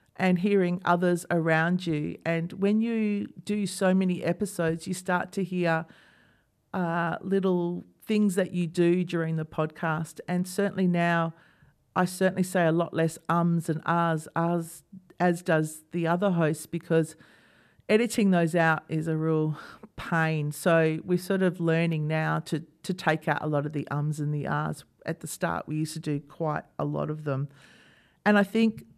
and hearing others around you, and when you do so many episodes, you start to hear uh, little things that you do during the podcast, and certainly now. I certainly say a lot less ums and ahs as as does the other hosts because editing those out is a real pain. So we're sort of learning now to to take out a lot of the ums and the ahs. At the start we used to do quite a lot of them. And I think